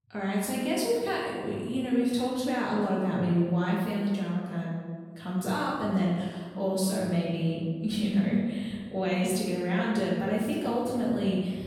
right, so I guess we've kind, you know, we've talked about a lot about maybe why family drama kind of comes up, and then also maybe you know ways to get around it. But I think ultimately